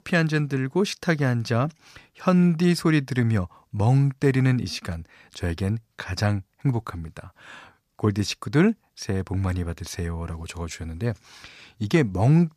한잔 들고 식탁에 앉아 현디 소리 들으며 멍 때리는 이 시간, 저에겐 가장 행복합니다. 골드 식구들, 새해 복 많이 받으세요. 라고 적어주셨는데, 이게 멍